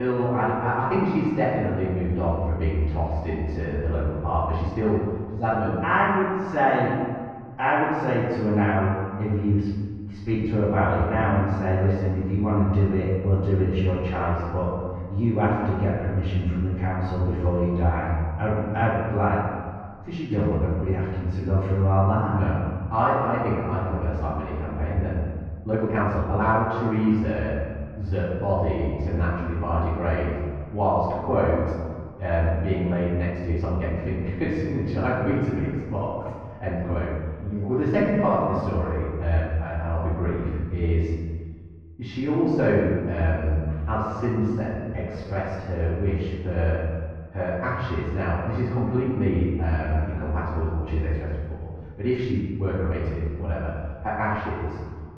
adamant. I think she's definitely moved on from being tossed into the local part, but she's still she's adamant. I would say, I would say to her now, if you speak to her about it now and say, listen, if you want to do it, we'll do it as your choice, but. You have to get permission from the council before you die. I'd, I'd like, because you don't want to be having to go through all that. No, I, I, think, I think I'm going to start a mini campaign then. Local council allow Theresa the body to naturally biodegrade whilst quote, um, being laid next to someone getting fingered in a giant Weetabix box. End quote. Yeah. Well, the second part of the story, um, and I'll be brief is. She also has um, since then expressed her wish for her ashes. Now, this is completely um, incompatible with what she's expressed before, but if she were cremated, whatever, her ashes